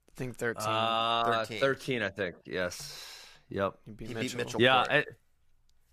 I think 13. Uh, 13. 13. I think yes. Yep. He beat, he beat Mitchell. Mitchell. Yeah.